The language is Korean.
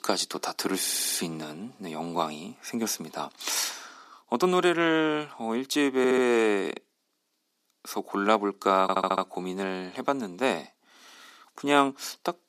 또다 들을 수 있는 영광이 생겼습니다. 어떤 노래를 어 1집에서 골라 볼까 고민을 해 봤는데 그냥 딱